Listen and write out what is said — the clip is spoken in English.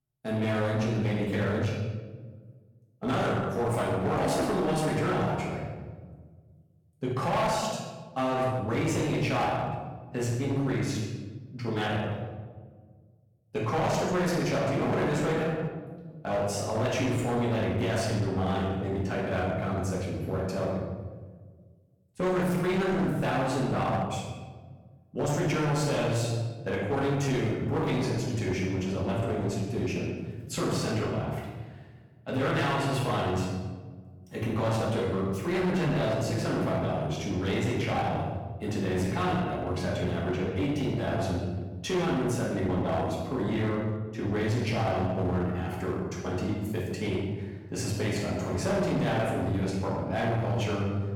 and marriage and the baby carriage, another horrifying report, also from the Wall Street Journal, actually the cost of raising a child. Has increased dramatically. The cost of raising a child, do you know what it is right now? I'll, I'll let you formulate a guess in your mind. Maybe type it out in the comment section before I tell you. It's over $300,000. Wall Street Journal says that according to the Brookings Institution, which is a left wing institution, it's sort of center left, their analysis finds it can cost up to over $310,605 to raise a child. In today's economy, that works out to an average of $18,271 per year to raise a child born after 2015. This is based on 2017 data from the US Department of Agriculture.